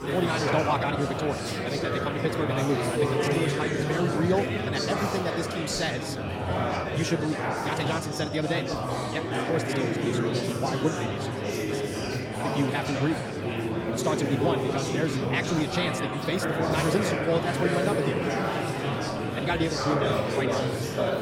the 49ers don't walk out of here victorious. I think that they come to Pittsburgh and they lose. And I think that the Steelers' hype is very real, and that everything that this team says, you should believe. Deontay Johnson said it the other day that, yeah, of course the Steelers could be a Super Bowl team. Why wouldn't they be a Super Bowl team this season? I think you have to agree with that one. But it starts in Week One because there's actually a chance that you face the 49ers in the Super Bowl. If that's where you end up at the end of the year. And you got to be able to breed them right now,